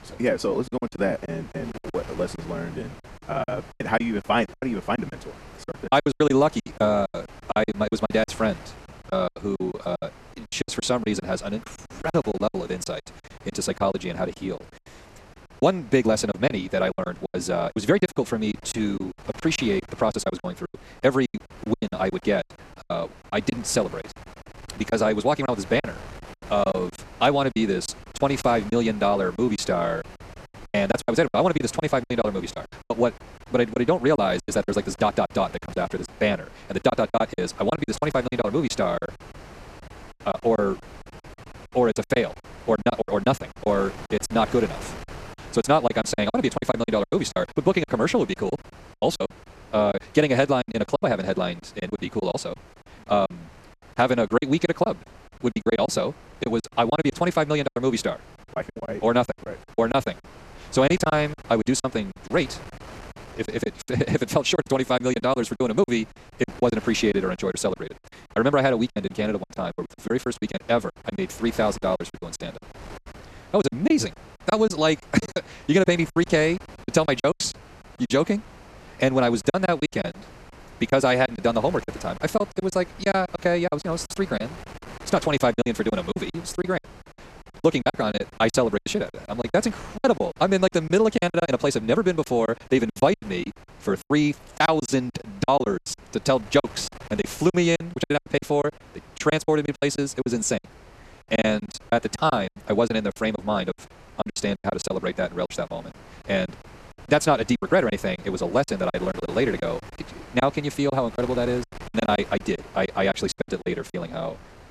So. Yeah, so let's go into that and, and what lessons learned and, uh, and how you even find how do you even find a mentor? Let's start there. I was really lucky. Uh, I, my, it was my dad's friend uh, who uh, just for some reason has an incredible level of insight into psychology and how to heal. One big lesson of many that I learned was uh, it was very difficult for me to appreciate the process I was going through. Every win I would get, uh, I didn't celebrate because I was walking around with this banner of, I want to be this $25 million movie star. And that's what I was say to myself I want to be this $25 million movie star. But what but I, what I don't realize is that there's like this dot dot dot that comes after this banner. And the dot dot dot is I want to be this $25 million movie star, uh, or or it's a fail, or, no, or, or nothing, or it's not good enough. So it's not like I'm saying I want to be a $25 million movie star, but booking a commercial would be cool, also. Uh, getting a headline in a club I haven't headlined in would be cool, also. Um, having a great week at a club would be great also it was I want to be a 25 million dollar movie star black and white or nothing right or nothing so anytime I would do something great if, if it if it felt short of 25 million dollars for doing a movie it wasn't appreciated or enjoyed or celebrated I remember I had a weekend in Canada one time where it was the very first weekend ever I made three thousand dollars for doing stand-up that was amazing. That was like, you're gonna pay me three k to tell my jokes? You joking? And when I was done that weekend, because I hadn't have done the homework at the time, I felt it was like, yeah, okay, yeah. It was, you know, it's three grand. It's not twenty five million for doing a movie. It was three grand. Looking back on it, I celebrate the shit out of that. I'm like, that's incredible. I'm in like the middle of Canada in a place I've never been before. They've invited me for $3,000 to tell jokes and they flew me in, which I didn't have to pay for. They transported me to places. It was insane. And at the time, I wasn't in the frame of mind of understanding how to celebrate that and relish that moment. And that's not a deep regret or anything it was a lesson that I had learned a little later to go can you, now can you feel how incredible that is and then I I did I I actually spent it later feeling how